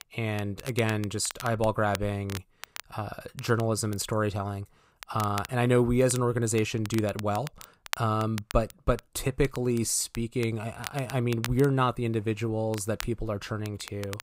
and again, just eyeball grabbing uh, journalism and storytelling. Uh, and I know we as an organization do that well, um, but but typically speaking, I, I, I mean we're not the individuals that people are turning to